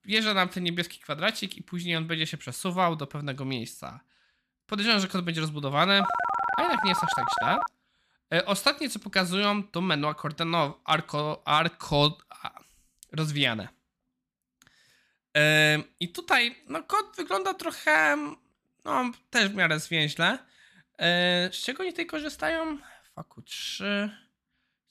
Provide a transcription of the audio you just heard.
wjeżdża nam ten niebieski kwadracik i później on będzie się przesuwał do pewnego miejsca. Podejrzewam, że kod będzie rozbudowany, a jednak nie jest aż tak źle. Uh, ostatnie, co pokazują, to menu akordanowe. Arkod... Ar-ko, rozwijane. Yy, I tutaj no, kod wygląda trochę. No też w miarę zwięźle. Yy, z czego oni tutaj korzystają? Faku 3.